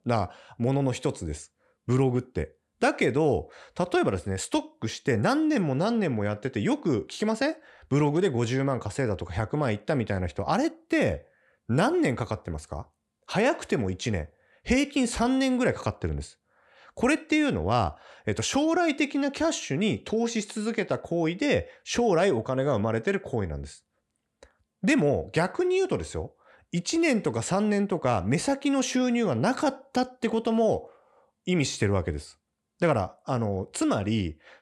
なものの一つです。ブログって。だけど、例えばですね、ストックして何年も何年もやっててよく聞きませんブログで50万稼いだとか100万いったみたいな人、あれって何年かかってますか早くても1年。平均3年ぐらいかかってるんです。これっていうのは、えっと、将来的なキャッシュに投資し続けた行為で将来お金が生まれてる行為なんです。でも逆に言うとですよ、1年とか3年とか目先の収入がなかったってことも意味してるわけです。だから、あの、つまり